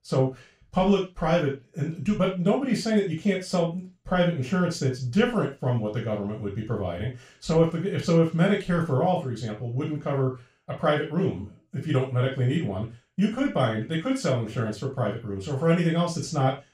so Public, private, and do, but nobody's saying that you can't sell private insurance that's different from what the government would be providing. So if the if, so if Medicare for all, for example, wouldn't cover a private room if you don't medically need one, you could buy and they could sell insurance for private rooms or for anything else that's not